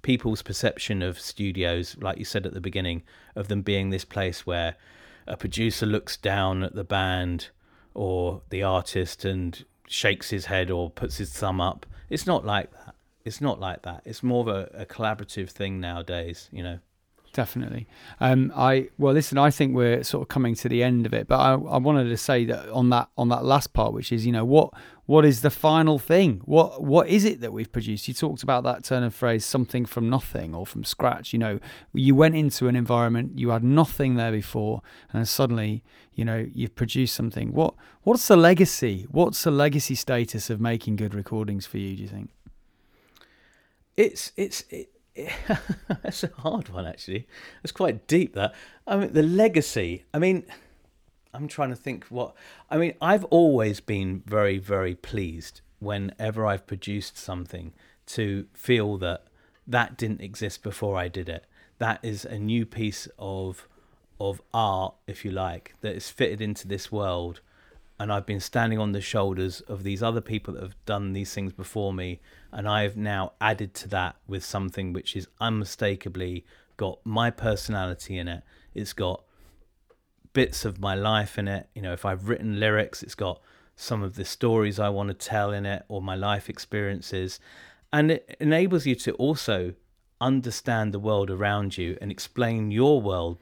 people's perception of studios, like you said at the beginning, of them being this place where a producer looks down at the band or the artist and shakes his head or puts his thumb up. It's not like that. It's not like that. It's more of a, a collaborative thing nowadays. You know. Definitely. Um, I well listen, I think we're sort of coming to the end of it, but I, I wanted to say that on that on that last part, which is, you know, what what is the final thing? What what is it that we've produced? You talked about that turn of phrase, something from nothing or from scratch, you know, you went into an environment, you had nothing there before, and suddenly, you know, you've produced something. What what's the legacy? What's the legacy status of making good recordings for you, do you think? It's it's it's That's a hard one, actually. It's quite deep. That I mean, the legacy. I mean, I'm trying to think what I mean. I've always been very, very pleased whenever I've produced something to feel that that didn't exist before I did it. That is a new piece of of art, if you like, that is fitted into this world. And I've been standing on the shoulders of these other people that have done these things before me. And I've now added to that with something which is unmistakably got my personality in it. It's got bits of my life in it. You know, if I've written lyrics, it's got some of the stories I want to tell in it or my life experiences. And it enables you to also understand the world around you and explain your world